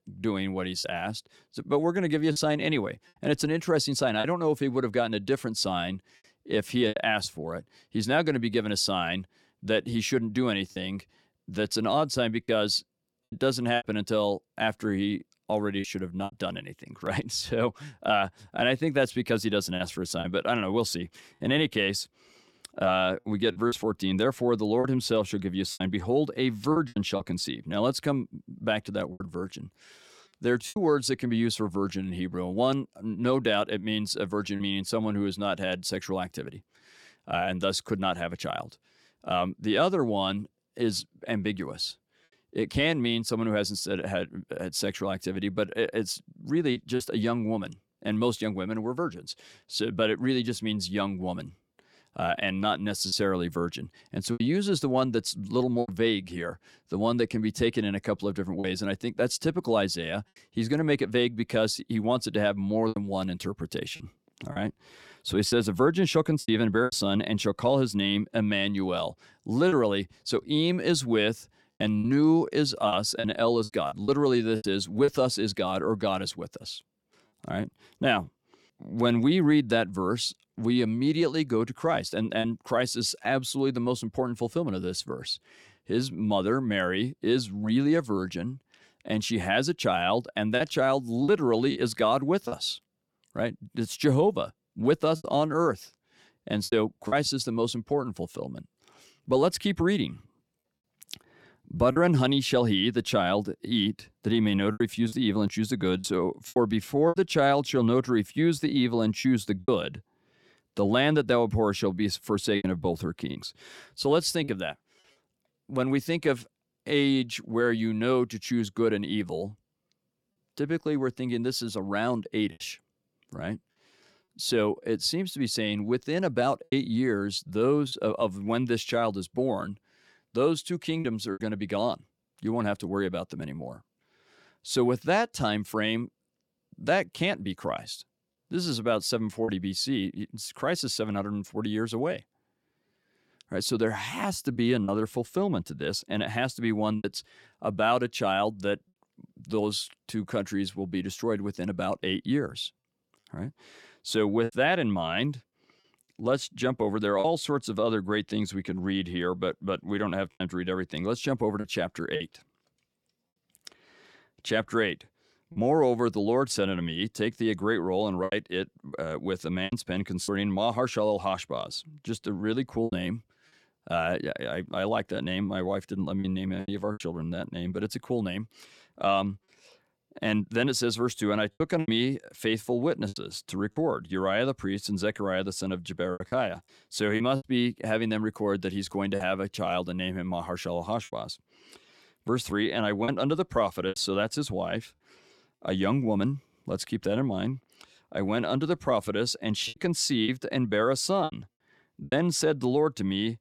doing what he's asked. But we're going to give you a sign anyway. And it's an interesting sign. I don't know if he would have gotten a different sign if he had asked for it. He's now going to be given a sign that he shouldn't do anything. That's an odd sign because it doesn't happen until after he already should have not done anything, right? So, uh, and I think that's because he doesn't ask for a sign, but I don't know, we'll see. In any case, uh, we get verse 14. Therefore, the Lord himself shall give you a sign. Behold, a virgin shall conceive. Now, let's come back to that word virgin. There are two words that can be used for virgin in Hebrew. One, no doubt, it means a virgin, meaning someone who has not had sexual activity uh, and thus could not have a child. Um, the other one is ambiguous. It can mean someone who hasn't said it had had sexual activity, but it's really just a young woman, and most young women were virgins. So, but it really just means young woman, uh, and not necessarily virgin. And so he uses the one that's a little more vague here, the one that can be taken in a couple of different ways. And I think that's typical Isaiah. He's going to make it vague because he wants it to have more than one interpretation. All right. So he says, a virgin shall conceive and bear a son, and shall call his name Emmanuel. Literally, so em is with. And new is us and L is God. Literally, this is with us is God, or God is with us. All right. Now, when we read that verse, we immediately go to Christ. And, and Christ is absolutely the most important fulfillment of this verse. His mother, Mary, is really a virgin, and she has a child, and that child literally is God with us. Right? It's Jehovah with us on earth. And so Christ is the most important fulfillment. But let's keep reading. Butter and honey shall he, the child, eat, that he may know to refuse the evil and choose the good. So, for before the child shall know to refuse the evil and choose the good, the land that thou abhor shall be forsaken of both her kings. So, let's think of that. When we think of age, where you know to choose good and evil, typically we're thinking this is around eightish, right? So, it seems to be saying within about eight years, those of, of when this child is born those two kingdoms are going to be gone. You won't have to worry about them anymore. So with that time frame, that can't be Christ. This is about 740 BC. Christ is 740 years away. All right, so there has to be another fulfillment to this and it has to be one that's about a child that those two countries will be destroyed within about 8 years. All right? So with that in mind, Let's jump over. There are all sorts of other great things we can read here, but but we don't have time to read everything. Let's jump over to chapter 8. Chapter 8. Moreover, the Lord said unto me, Take thee a great roll and write it uh, with a man's pen concerning Maharshal al Hashbaz. Just a really cool name. Uh, yeah, I, I like that name. My wife didn't let me name any of our children that name, but it's a cool name. Um, and then it says, verse 2 And I took unto me faithful witnesses to record Uriah the priest and Zechariah the son of Jeberichiah. So he must be having them record that he's going to have a child and name him Maharshala Hashbaz. Verse 3 And I went unto the prophetess, so that's his wife, a young woman. Let's keep that in mind. I went unto the prophetess, and she conceived and bare a son. Then said the Lord to me,